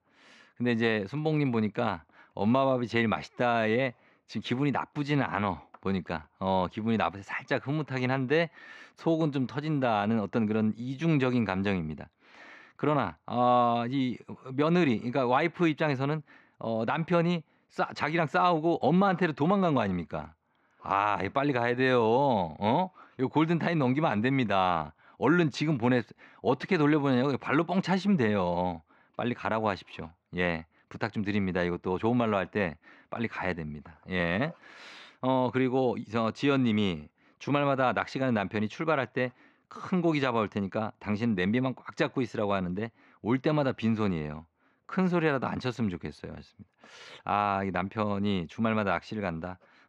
근데 이제 순봉님 보니까 엄마 밥이 제일 맛있다에 지금 기분이 나쁘지는 않아. 보니까. 어, 기분이 나쁘지 살짝 흐뭇하긴 한데 속은 좀 터진다는 어떤 그런 이중적인 감정입니다. 그러나, 어, 이 며느리, 그러니까 와이프 입장에서는 어, 남편이 싸, 자기랑 싸우고 엄마한테로 도망간 거 아닙니까? 아, 빨리 가야 돼요. 어? 이골든타임 넘기면 안 됩니다. 얼른 지금 보내, 어떻게 돌려보내냐고 발로 뻥 차시면 돼요. 빨리 가라고 하십시오. 예 부탁 좀 드립니다 이것도 좋은 말로 할때 빨리 가야 됩니다 예어 그리고 이서지연 님이 주말마다 낚시가 는 남편이 출발할 때큰 고기 잡아올 테니까 당신 냄비만 꽉 잡고 있으라고 하는데 올 때마다 빈손 이에요 큰 소리라도 안 쳤으면 좋겠어요 아이 남편이 주말마다 낚시를 간다